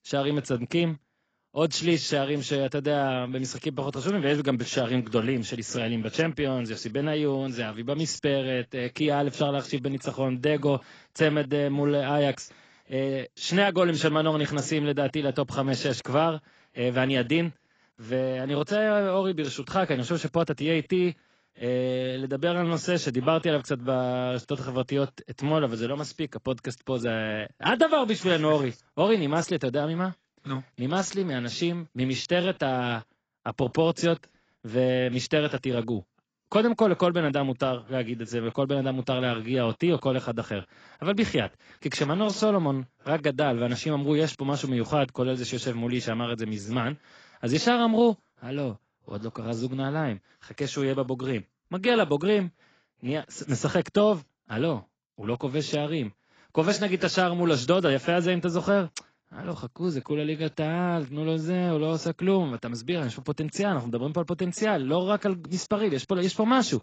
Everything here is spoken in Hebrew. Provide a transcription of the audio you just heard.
שערים מצדקים. עוד שליש שערים שאתה יודע במשחקים פחות חשובים ויש גם שערים גדולים של ישראלים בצ'מפיון זה יוסי בן עיון זה אבי במספרת כי <gay-al> א' אפשר להחשיב בניצחון דגו צמד מול אייקס שני הגולים של מנור נכנסים לדעתי לטופ 5-6 כבר ואני עדין ואני רוצה אורי ברשותך כי אני חושב שפה אתה תהיה איתי לדבר על נושא שדיברתי עליו קצת ברשתות החברתיות אתמול אבל זה לא מספיק הפודקאסט פה זה הדבר בשבילנו אורי אורי נמאס לי אתה יודע ממה. נו, no. נמאס לי מאנשים, ממשטרת הפרופורציות ומשטרת התירגעו. קודם כל, לכל בן אדם מותר להגיד את זה, ולכל בן אדם מותר להרגיע אותי או כל אחד אחר. אבל בחייאת, כי כשמנור סולומון רק גדל, ואנשים אמרו, יש פה משהו מיוחד, כולל זה שיושב מולי שאמר את זה מזמן, אז ישר אמרו, הלו, הוא עוד לא קרא זוג נעליים, חכה שהוא יהיה בבוגרים. מגיע לבוגרים, ניה... משחק טוב, הלו, הוא לא כובש שערים. כובש נגיד את השער מול אשדוד, היפה הזה אם אתה זוכר. הלו, חכו, זה כולה ליגת העל, תנו לו זה, הוא לא עושה כלום. אתה מסביר, יש פה פוטנציאל, אנחנו מדברים פה על פוטנציאל, לא רק על מספרים, יש פה, יש פה משהו.